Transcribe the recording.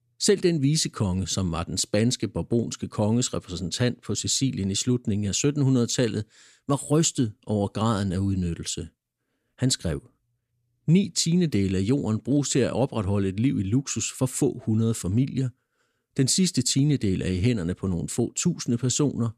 Selv den vise konge, som var den spanske borbonske konges repræsentant på Sicilien i slutningen af 1700-tallet, var rystet over graden af udnyttelse. Han skrev, "Ni tiende af jorden bruges til at opretholde et liv i luksus for få hundrede familier, den sidste del er i hænderne på nogle få tusinde personer,